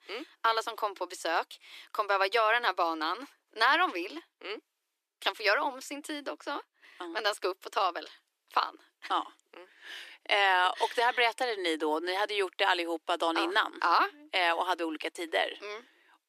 Alla som kom på besök kommer att behöva göra den här banan när de vill. Mm. kan få göra om sin tid också, ah. men den ska upp på Fan. Ah. Mm. Eh, och Det här berättade ni. då. Ni hade gjort det allihopa dagen ah. innan ah. Eh, och hade olika tider. Mm